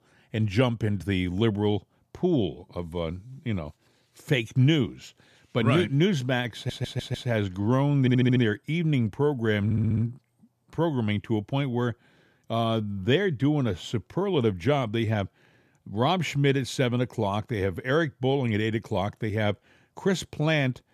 and jump into the liberal pool of, uh, you know, fake news. But right. Newsmax has grown their evening program programming to a point where uh, they're doing a superlative job. They have Rob Schmidt at seven o'clock, they have Eric Bowling at eight o'clock. they have Chris Plant